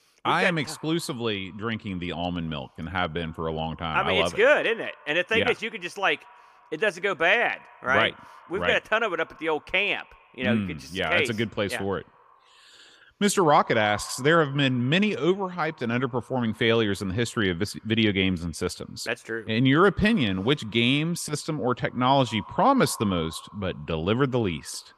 We've I am t- exclusively drinking the almond milk and have been for a long time. I mean, I love it's it. good, isn't it? And the thing yeah. is, you could just like it doesn't go bad, right? right. We've right. got a ton of it up at the old camp. You know, mm. you just yeah, it's a good place yeah. for it. Mister Rocket asks: There have been many overhyped and underperforming failures in the history of vis- video games and systems. That's true. In your opinion, which game, system, or technology promised the most but delivered the least?